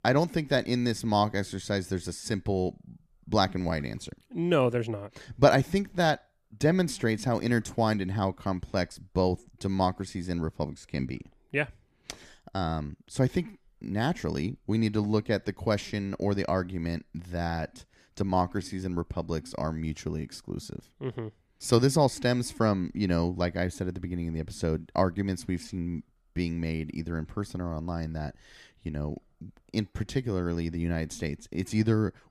i don't think that in this mock exercise there's a simple black and white answer no there's not but i think that demonstrates how intertwined and how complex both democracies and republics can be yeah um, so, I think naturally we need to look at the question or the argument that democracies and republics are mutually exclusive. Mm-hmm. So, this all stems from, you know, like I said at the beginning of the episode, arguments we've seen being made either in person or online that, you know, in particularly the United States, it's either